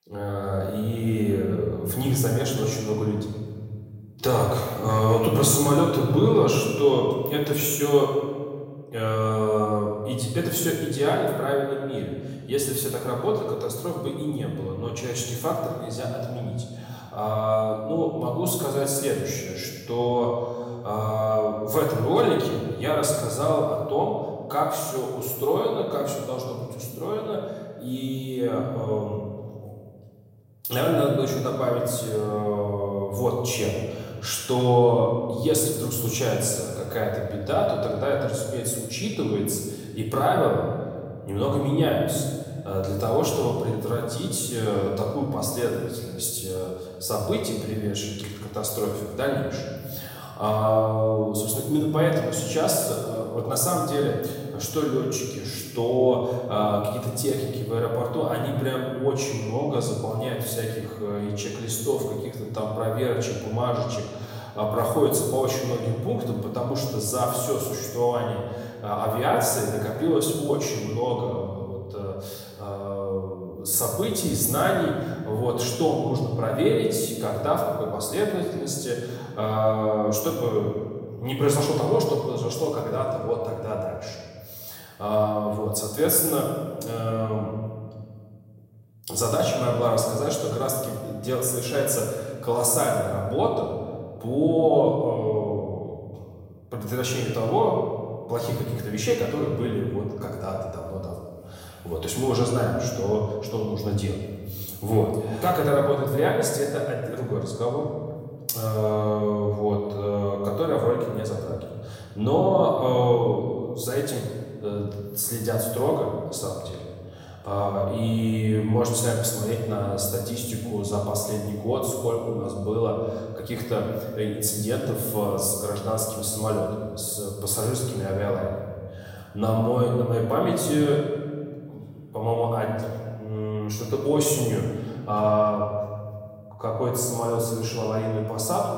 и в них замешано очень много людей. Так, э, тут про самолеты было, что это все это все идеально в правильном мире. Если все так работали, катастроф бы и не было. Но человеческий фактор нельзя отменить. Ну, могу сказать следующее, что в этом ролике я рассказал о том, как все устроено, как все должно быть устроено. И, наверное, надо было еще добавить вот чем, что... Если вдруг случается какая-то беда, то тогда это, разумеется, учитывается и правило немного меняются для того, чтобы предотвратить такую последовательность событий, приведших к каких-то катастрофе в дальнейшем. А, собственно, именно поэтому сейчас вот на самом деле, что летчики, что какие-то техники в аэропорту, они прям очень много заполняют всяких и чек-листов, каких-то там проверочек, бумажечек, проходятся по очень многим пунктам, потому что за все существование авиации накопилось очень много много, вот событий знаний вот что нужно проверить когда в какой последовательности чтобы не произошло того что произошло когда-то вот тогда дальше вот соответственно задача моя была рассказать что краски таки совершается колоссальная работа по предотвращению того, плохих каких-то вещей, которые были вот когда-то давно-давно. Вот. То есть мы уже знаем, что, что нужно делать. Вот. Как это работает в реальности, это другой разговор, э- вот, э- который я в ролике не затрагивал. Но э- за этим э- следят строго, на самом деле. И можете сами посмотреть на статистику за последний год, сколько у нас было каких-то инцидентов с гражданскими самолетами, с пассажирскими авиалайнерами. На мой на моей памяти, по-моему, од... что-то осенью какой-то самолет совершил аварийную посадку,